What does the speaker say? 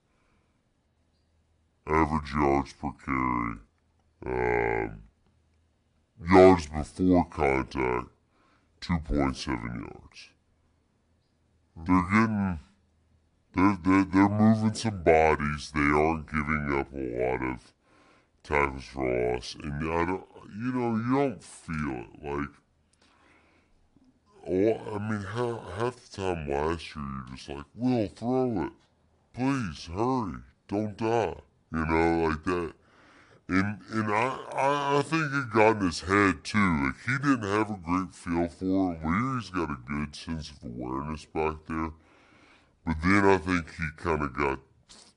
Average yards per carry. Um, yards before contact, 2.7 yards. They're getting. They're, they're, they're moving some bodies they aren't giving up a lot of tackles for loss and i don't you know you don't feel it like oh, i mean ha- half the time last year you're just like will throw it please hurry don't die you know like that and and i, I think it got in his head too like he didn't have a great feel for it leary he's got a good sense of awareness back there but then i think he kind of got